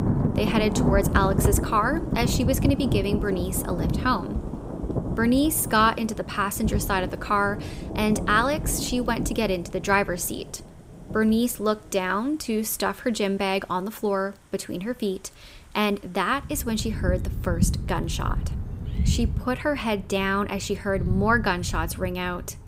They headed towards Alex's car as she was going to be giving Bernice a lift home. Bernice got into the passenger side of the car, and Alex she went to get into the driver's seat. Bernice looked down to stuff her gym bag on the floor between her feet, and that is when she heard the first gunshot. She put her head down as she heard more gunshots ring out.